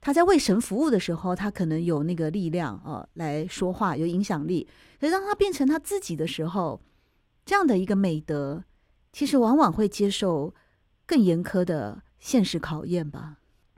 他在为神服务的时候，他可能有那个力量啊来说话，有影响力。可让他变成他自己的时候，这样的一个美德，其实往往会接受更严苛的现实考验吧